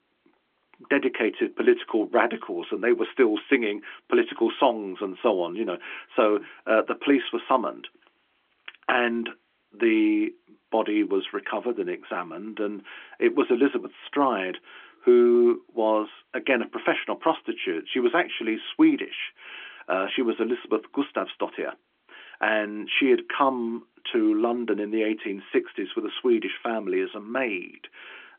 dedicated political radicals and they were still singing political songs and so on, you know. So uh, the police were summoned and the body was recovered and examined, and it was elizabeth stride, who was again a professional prostitute. she was actually swedish. Uh, she was elizabeth gustavstotter. and she had come to london in the 1860s with a swedish family as a maid,